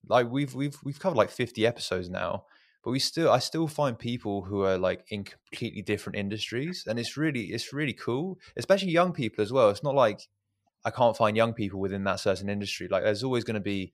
like we've, we've, we've covered like 50 episodes now, but we still, I still find people who are like in completely different industries. And it's really, it's really cool, especially young people as well. It's not like I can't find young people within that certain industry. Like there's always going to be